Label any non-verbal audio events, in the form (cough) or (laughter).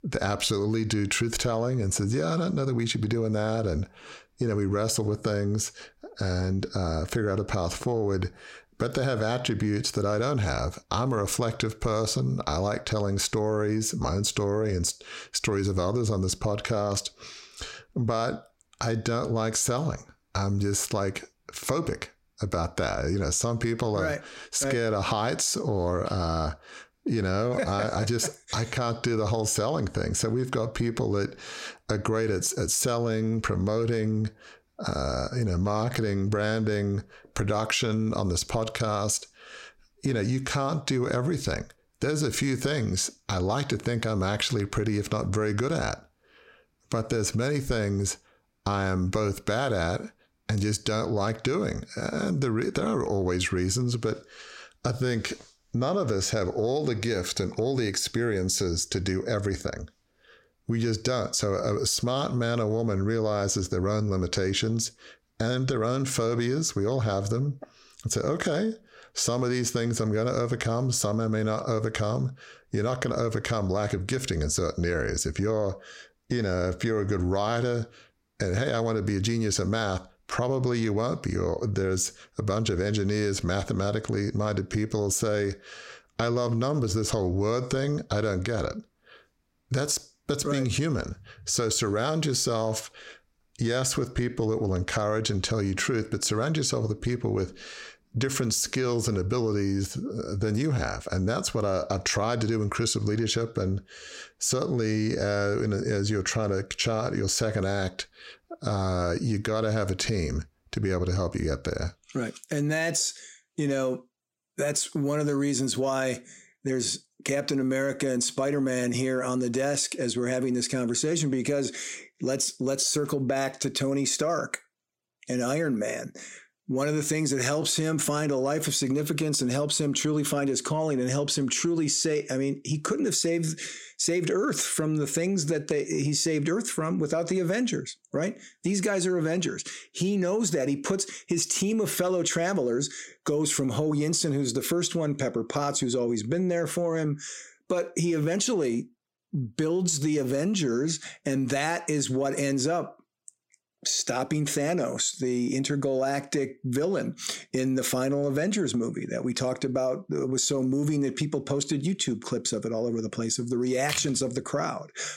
they absolutely do truth-telling and says, yeah, I don't know that we should be doing that. And you know we wrestle with things and uh, figure out a path forward but they have attributes that i don't have i'm a reflective person i like telling stories my own story and st- stories of others on this podcast but i don't like selling i'm just like phobic about that you know some people are right. scared right. of heights or uh, you know (laughs) I, I just i can't do the whole selling thing so we've got people that are great at, at selling promoting uh, you know, marketing branding production on this podcast you know you can't do everything there's a few things i like to think i'm actually pretty if not very good at but there's many things i am both bad at and just don't like doing and there, re- there are always reasons but i think none of us have all the gift and all the experiences to do everything we just don't. So a smart man or woman realizes their own limitations and their own phobias. We all have them. And say, so, okay, some of these things I'm gonna overcome, some I may not overcome. You're not gonna overcome lack of gifting in certain areas. If you're you know, if you're a good writer and hey, I want to be a genius at math, probably you won't be. There's a bunch of engineers, mathematically minded people say, I love numbers, this whole word thing, I don't get it. That's that's being right. human. So surround yourself, yes, with people that will encourage and tell you truth. But surround yourself with people with different skills and abilities than you have, and that's what I have tried to do in Crucible leadership. And certainly, uh, in a, as you're trying to chart your second act, uh, you got to have a team to be able to help you get there. Right, and that's you know that's one of the reasons why there's. Captain America and Spider Man here on the desk as we're having this conversation because let's let's circle back to Tony Stark and Iron Man. One of the things that helps him find a life of significance and helps him truly find his calling and helps him truly say, I mean, he couldn't have saved saved Earth from the things that they, he saved Earth from without the Avengers, right? These guys are Avengers. He knows that he puts his team of fellow travelers. Goes from Ho Yinsen, who's the first one, Pepper Potts, who's always been there for him, but he eventually builds the Avengers, and that is what ends up stopping Thanos, the intergalactic villain, in the final Avengers movie that we talked about. It was so moving that people posted YouTube clips of it all over the place of the reactions of the crowd.